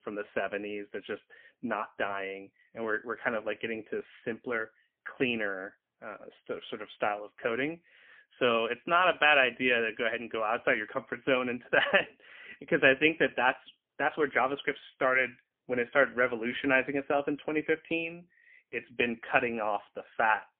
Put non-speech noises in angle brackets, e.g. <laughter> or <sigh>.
from the 70s that's just not dying and we're we're kind of like getting to simpler cleaner uh, st- sort of style of coding so it's not a bad idea to go ahead and go outside your comfort zone into that <laughs> because i think that that's that's where javascript started when it started revolutionizing itself in 2015 it's been cutting off the fat